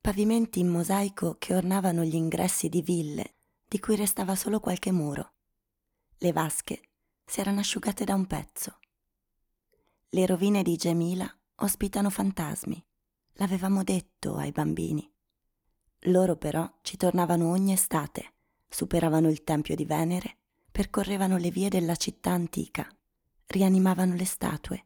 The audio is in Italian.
Pavimenti in mosaico che ornavano gli ingressi di ville di cui restava solo qualche muro. Le vasche si erano asciugate da un pezzo. Le rovine di Gemila ospitano fantasmi, l'avevamo detto ai bambini. Loro però ci tornavano ogni estate, superavano il tempio di Venere, percorrevano le vie della città antica, rianimavano le statue.